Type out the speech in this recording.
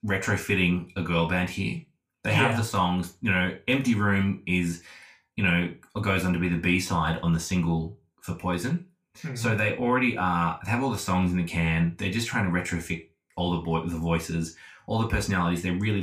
retrofitting a girl band here they have yeah. the songs you know empty room is you know goes on to be the b-side on the single for poison mm-hmm. so they already are they have all the songs in the can they're just trying to retrofit all the boy the voices all the personalities they're really